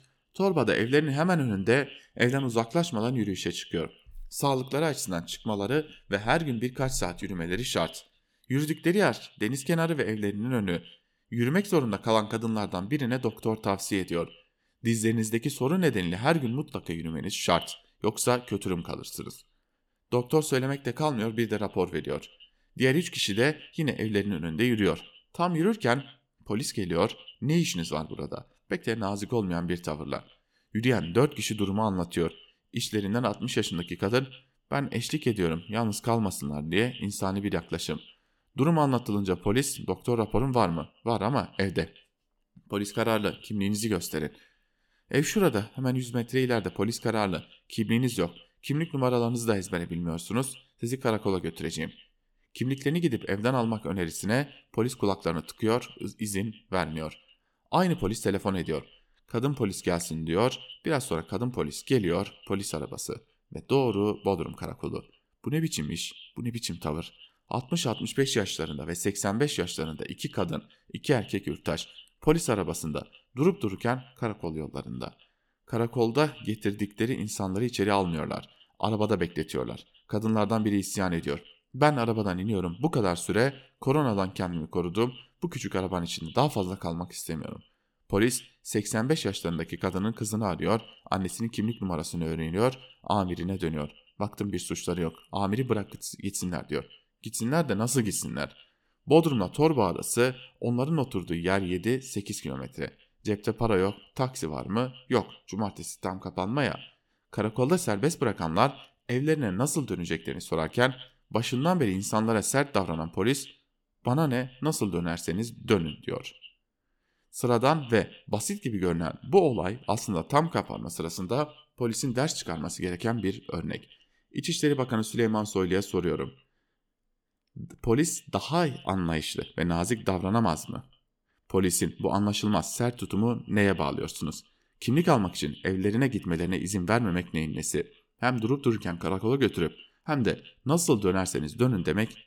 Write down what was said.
torbada evlerinin hemen önünde evden uzaklaşmadan yürüyüşe çıkıyor. Sağlıkları açısından çıkmaları ve her gün birkaç saat yürümeleri şart. Yürüdükleri yer deniz kenarı ve evlerinin önü. Yürümek zorunda kalan kadınlardan birine doktor tavsiye ediyor. Dizlerinizdeki soru nedeniyle her gün mutlaka yürümeniz şart. Yoksa kötürüm kalırsınız. Doktor söylemekte kalmıyor bir de rapor veriyor. Diğer üç kişi de yine evlerinin önünde yürüyor. Tam yürürken polis geliyor. Ne işiniz var burada? Pek de nazik olmayan bir tavırla. Yürüyen dört kişi durumu anlatıyor. İşlerinden 60 yaşındaki kadın ben eşlik ediyorum yalnız kalmasınlar diye insani bir yaklaşım. Durum anlatılınca polis doktor raporun var mı? Var ama evde. Polis kararlı kimliğinizi gösterin. Ev şurada hemen 100 metre ileride polis kararlı kimliğiniz yok. Kimlik numaralarınızı da ezbere bilmiyorsunuz. Sizi karakola götüreceğim. Kimliklerini gidip evden almak önerisine polis kulaklarını tıkıyor, izin vermiyor. Aynı polis telefon ediyor. Kadın polis gelsin diyor. Biraz sonra kadın polis geliyor, polis arabası. Ve doğru Bodrum karakolu. Bu ne biçim iş, bu ne biçim tavır. 60-65 yaşlarında ve 85 yaşlarında iki kadın, iki erkek yurttaş polis arabasında durup dururken karakol yollarında. Karakolda getirdikleri insanları içeri almıyorlar. Arabada bekletiyorlar. Kadınlardan biri isyan ediyor. Ben arabadan iniyorum bu kadar süre. Koronadan kendimi korudum. Bu küçük araban içinde daha fazla kalmak istemiyorum. Polis 85 yaşlarındaki kadının kızını arıyor. Annesinin kimlik numarasını öğreniyor. Amirine dönüyor. Baktım bir suçları yok. Amiri bırak gitsinler diyor. Gitsinler de nasıl gitsinler? Bodrum'la Torba arası onların oturduğu yer 7-8 kilometre cepte para yok. Taksi var mı? Yok. Cumartesi tam kapanma ya. Karakolda serbest bırakanlar evlerine nasıl döneceklerini sorarken başından beri insanlara sert davranan polis bana ne? Nasıl dönerseniz dönün diyor. Sıradan ve basit gibi görünen bu olay aslında tam kapanma sırasında polisin ders çıkarması gereken bir örnek. İçişleri Bakanı Süleyman Soylu'ya soruyorum. Polis daha anlayışlı ve nazik davranamaz mı? Polisin bu anlaşılmaz sert tutumu neye bağlıyorsunuz? Kimlik almak için evlerine gitmelerine izin vermemek neyin nesi? Hem durup dururken karakola götürüp hem de nasıl dönerseniz dönün demek